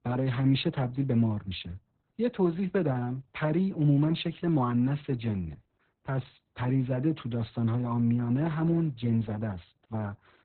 برای همیشه تبدیل به مار میشه یه توضیح بدم پری عموما شکل معنس جنه پس پری زده تو داستانهای آمیانه همون جن زده است و